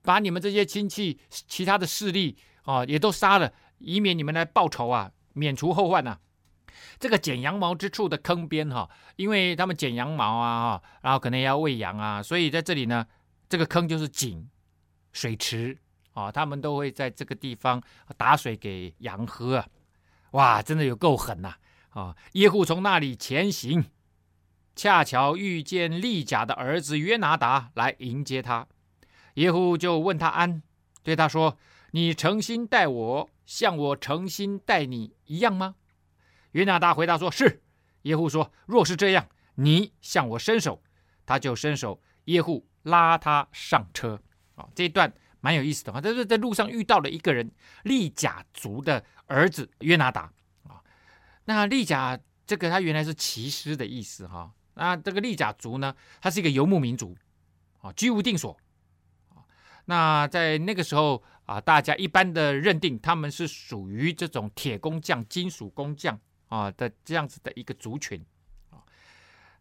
把你们这些亲戚其他的势力啊也都杀了，以免你们来报仇啊，免除后患呐、啊。这个剪羊毛之处的坑边哈、啊，因为他们剪羊毛啊，然后可能要喂羊啊，所以在这里呢。这个坑就是井水池啊、哦，他们都会在这个地方打水给羊喝啊！哇，真的有够狠呐！啊，哦、耶护从那里前行，恰巧遇见利甲的儿子约拿达来迎接他，耶护就问他安，对他说：“你诚心待我，像我诚心待你一样吗？”约拿达回答说：“是。”耶护说：“若是这样，你向我伸手。”他就伸手，耶护。拉他上车啊，这一段蛮有意思的哈。这是在路上遇到了一个人，利甲族的儿子约拿达啊。那利甲这个他原来是骑师的意思哈。那这个利甲族呢，他是一个游牧民族啊，居无定所那在那个时候啊，大家一般的认定他们是属于这种铁工匠、金属工匠啊的这样子的一个族群